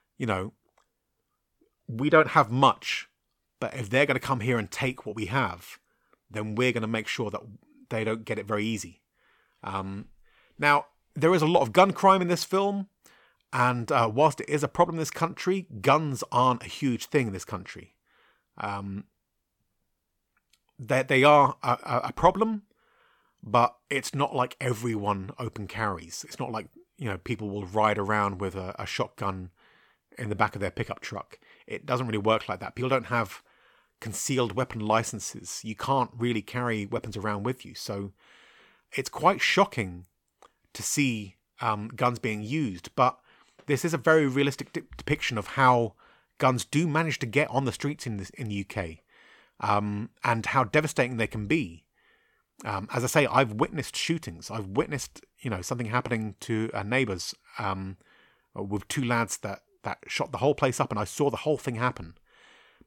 You know, we don't have much. But if they're going to come here and take what we have, then we're going to make sure that they don't get it very easy. Um, now, there is a lot of gun crime in this film. And uh, whilst it is a problem in this country, guns aren't a huge thing in this country. Um, they they are a, a problem, but it's not like everyone open carries. It's not like you know people will ride around with a, a shotgun in the back of their pickup truck. It doesn't really work like that. People don't have concealed weapon licenses. You can't really carry weapons around with you. So it's quite shocking to see um, guns being used, but. This is a very realistic de- depiction of how guns do manage to get on the streets in the in the UK, um, and how devastating they can be. Um, as I say, I've witnessed shootings. I've witnessed you know something happening to uh, neighbours um, with two lads that that shot the whole place up, and I saw the whole thing happen.